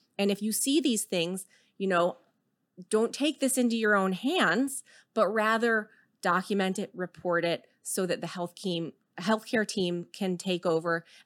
and if you see these things you know don't take this into your own hands, but rather document it, report it so that the health team healthcare team can take over